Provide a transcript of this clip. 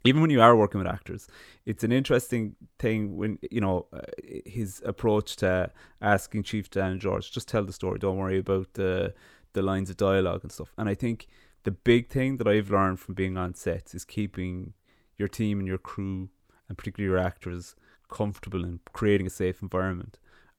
even when you are working with actors, it's an interesting thing when you know uh, his approach to asking Chief Dan George, just tell the story, don't worry about the, the lines of dialogue and stuff. And I think. The big thing that I've learned from being on sets is keeping your team and your crew, and particularly your actors, comfortable and creating a safe environment.